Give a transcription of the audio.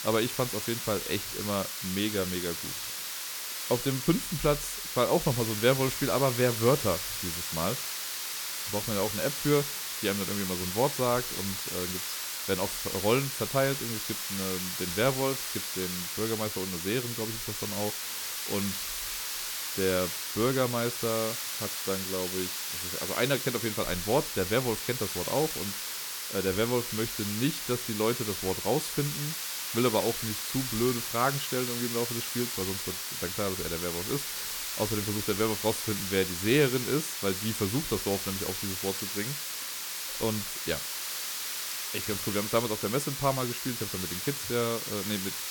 aber ich fand es auf jeden Fall echt immer mega, mega gut. Auf dem fünften Platz war auch nochmal so ein Werwolf-Spiel, aber werwörter dieses Mal braucht man ja auch eine App für, die einem dann irgendwie mal so ein Wort sagt und äh, gibt's werden auch Rollen verteilt, irgendwie, es gibt eine, den Werwolf, es gibt den Bürgermeister und eine Seherin, glaube ich, ist das dann auch und der Bürgermeister hat dann, glaube ich, also einer kennt auf jeden Fall ein Wort, der Werwolf kennt das Wort auch und äh, der Werwolf möchte nicht, dass die Leute das Wort rausfinden, will aber auch nicht zu blöde Fragen stellen irgendwie im Laufe des Spiels, weil sonst wird dann klar, dass er der Werwolf ist. Außerdem versucht der Werwolf rauszufinden, wer die Seherin ist, weil die versucht, das Dorf nämlich auf dieses Wort zu bringen. Und ja, echt ganz cool. Wir haben es damals auf der Messe ein paar Mal gespielt. Ich habe es dann mit den Kids ja, äh, nee, mit